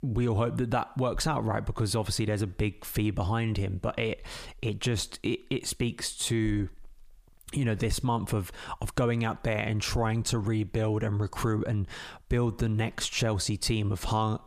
we all hope that that works out right because obviously there's a big fee behind him. But it it just it, it speaks to you know this month of of going out there and trying to rebuild and recruit and build the next Chelsea team of hung,